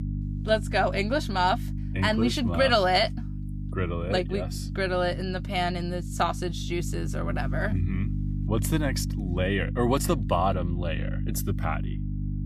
let's go english muff english and we should griddle it Griddle it, like we yes. griddle it in the pan in the sausage juices or whatever. Mm-hmm. What's the next layer or what's the bottom layer? It's the patty.